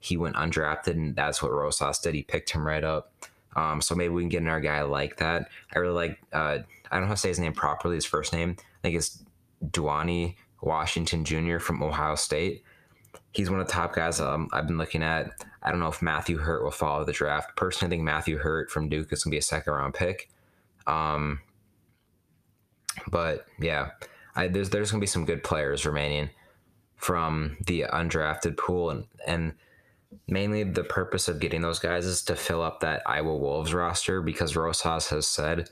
he went undrafted and that's what Rosas did. He picked him right up. Um, so maybe we can get another our guy like that. I really like, uh, I don't have to say his name properly. His first name, I think it's Duane Washington jr. From Ohio state. He's one of the top guys um, I've been looking at. I don't know if Matthew Hurt will follow the draft. Personally, I think Matthew Hurt from Duke is going to be a second round pick. Um, but yeah, I, there's, there's going to be some good players remaining from the undrafted pool. And, and mainly the purpose of getting those guys is to fill up that Iowa Wolves roster because Rosas has said